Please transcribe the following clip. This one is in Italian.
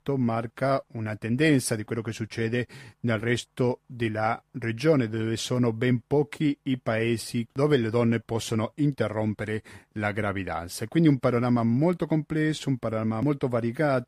marca una tendenza di quello che succede nel resto della regione dove sono ben pochi i paesi dove le donne possono interrompere La gravidanza. Quindi un panorama molto complesso, un panorama molto